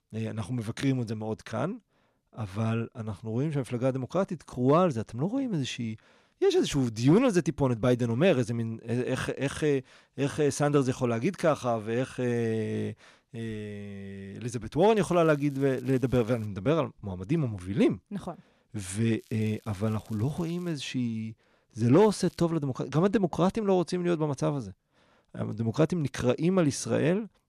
אנחנו מבקרים את זה מאוד כאן, אבל אנחנו רואים שהמפלגה הדמוקרטית קרואה על זה, אתם לא רואים איזושהי, יש איזשהו דיון על זה טיפון, את ביידן אומר, איזה מין, איך, איך, איך, איך סנדרס יכול להגיד ככה, ואיך... אליזבת וורן יכולה להגיד ולדבר, ואני מדבר על מועמדים המובילים. נכון. ו, אבל אנחנו לא רואים איזושהי, זה לא עושה טוב לדמוקרטים, גם הדמוקרטים לא רוצים להיות במצב הזה. הדמוקרטים נקראים על ישראל,